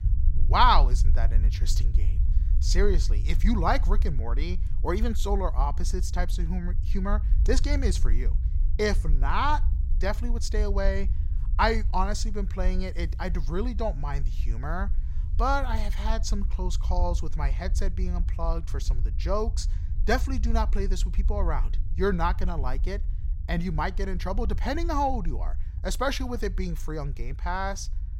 wow isn't that an interesting game. Seriously if you like Rick and Morty or even solar opposites types of humor, humor this game is for you. If not definitely would stay away i honestly been playing it. it i really don't mind the humor but i have had some close calls with my headset being unplugged for some of the jokes definitely do not play this with people around you're not gonna like it and you might get in trouble depending on how old you are especially with it being free on game pass